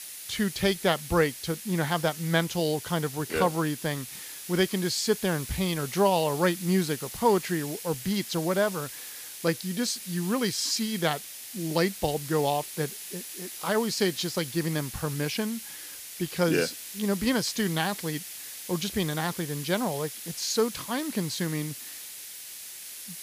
to take that break to you know have that mental kind of recovery yeah. thing where they can just sit there and paint or draw or write music or poetry or beats or whatever like you just you really see that light bulb go off that it, it, i always say it's just like giving them permission because yeah. you know being a student athlete or just being an athlete in general like it's so time consuming